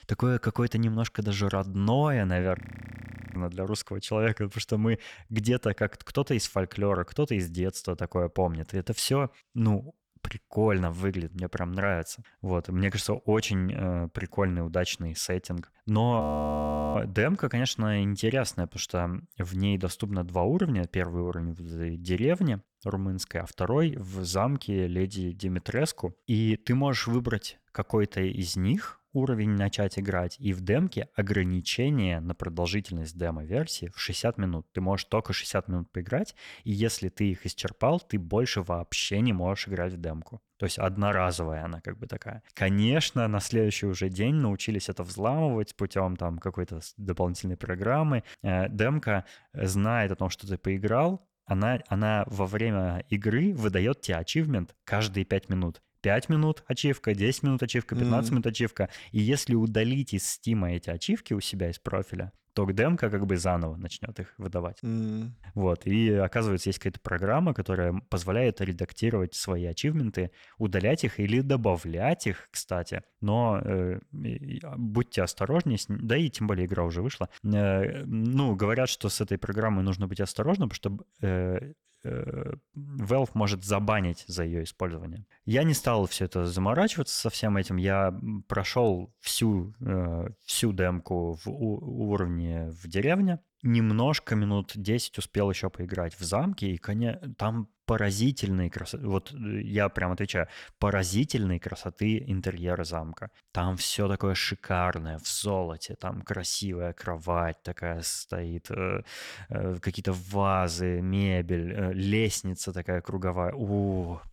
такое какое-то немножко даже родное, наверное, для русского человека, потому что мы где-то как кто-то из фольклора, кто-то из детства такое помнит. Это все, ну, Прикольно выглядит, мне прям нравится. Вот, Мне кажется, очень э, прикольный, удачный сеттинг. Но демка, конечно, интересная, потому что в ней доступно два уровня. Первый уровень в деревне румынской, а второй в замке Леди Димитреску. И ты можешь выбрать какой-то из них уровень, начать играть. И в демке ограничение на продолжительность демо-версии в 60 минут. Ты можешь только 60 минут поиграть, и если ты их исчерпал, ты больше вообще не можешь играть в демку. То есть одноразовая она как бы такая. Конечно, на следующий уже день научились это взламывать путем там, какой-то дополнительной программы. Демка знает о том, что ты поиграл. Она, она во время игры выдает тебе ачивмент каждые 5 минут. 5 минут ачивка, 10 минут ачивка, 15 mm-hmm. минут ачивка. И если удалить из стима эти ачивки у себя из профиля ток-демка как бы заново начнет их выдавать. Mm-hmm. Вот. И оказывается, есть какая-то программа, которая позволяет редактировать свои ачивменты, удалять их или добавлять их, кстати. Но э, будьте осторожнее, с... Да и тем более игра уже вышла. Э, ну, говорят, что с этой программой нужно быть осторожным, чтобы... Э, Valve может забанить за ее использование. Я не стал все это заморачиваться со всем этим. Я прошел всю, всю демку в уровне в деревне. Немножко минут 10 успел еще поиграть в замке, и конечно, там... Поразительные красоты, вот я прям отвечаю, поразительные красоты интерьера замка. Там все такое шикарное в золоте, там красивая кровать такая стоит, какие-то вазы, мебель, лестница такая круговая. О,